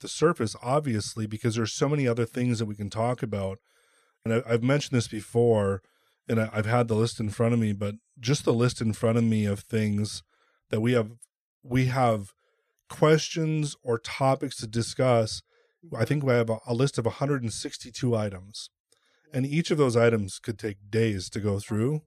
the surface. Obviously, because there's so many other things that we can talk about, and I've mentioned this before, and I've had the list in front of me, but just the list in front of me of things that we have, we have. Questions or topics to discuss. I think we have a, a list of 162 items, and each of those items could take days to go through.